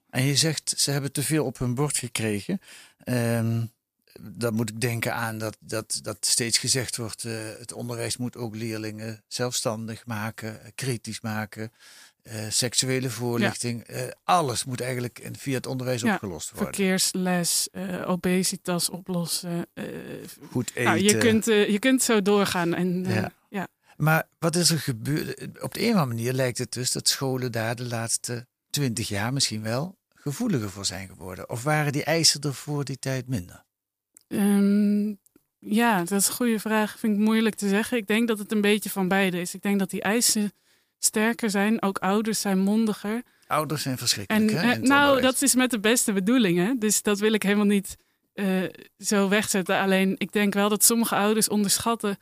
En je zegt ze hebben te veel op hun bord gekregen. Um, dan moet ik denken aan dat dat dat steeds gezegd wordt. Uh, het onderwijs moet ook leerlingen zelfstandig maken, kritisch maken. Uh, seksuele voorlichting. Ja. Uh, alles moet eigenlijk in, via het onderwijs ja. opgelost worden. Verkeersles, uh, obesitas oplossen. Uh, Goed eten. Nou, je kunt uh, je kunt zo doorgaan en. Uh, ja. ja. Maar wat is er gebeurd? Op de een of andere manier lijkt het dus dat scholen daar de laatste twintig jaar misschien wel gevoeliger voor zijn geworden. Of waren die eisen er voor die tijd minder? Um, ja, dat is een goede vraag. Dat vind ik moeilijk te zeggen. Ik denk dat het een beetje van beide is. Ik denk dat die eisen sterker zijn. Ook ouders zijn mondiger. Ouders zijn verschrikkelijk. En, he, hè? En nou, toleren. dat is met de beste bedoelingen. Dus dat wil ik helemaal niet uh, zo wegzetten. Alleen ik denk wel dat sommige ouders onderschatten.